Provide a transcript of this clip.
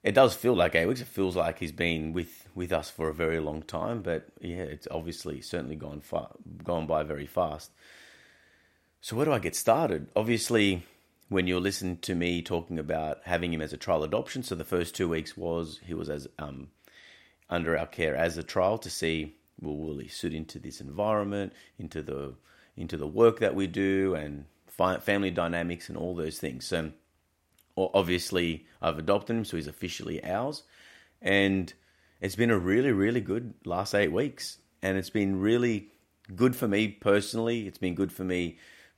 it does feel like 8 weeks it feels like he's been with, with us for a very long time but yeah it's obviously certainly gone fa- gone by very fast. So where do I get started? Obviously, when you'll listen to me talking about having him as a trial adoption, so the first two weeks was he was as um, under our care as a trial to see well will he suit into this environment, into the into the work that we do and fi- family dynamics and all those things. So obviously I've adopted him, so he's officially ours. And it's been a really, really good last eight weeks. And it's been really good for me personally, it's been good for me